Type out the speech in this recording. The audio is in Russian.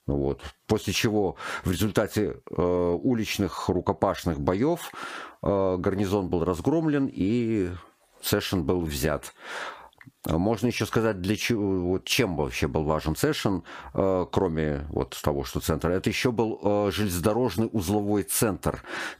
Вот. После чего в результате уличных рукопашных боев гарнизон был разгромлен и сэшн был взят. Можно еще сказать, для чего, вот чем вообще был важен сэшн, кроме вот того, что центр. Это еще был железнодорожный узловой центр.